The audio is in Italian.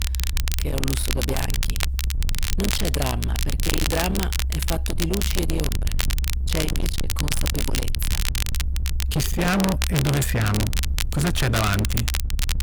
che è un lusso da bianchi. Non c'è dramma, perché il dramma è fatto di luci e di ombre. C'è invece consapevolezza. Chi siamo e dove siamo? Cosa c'è davanti?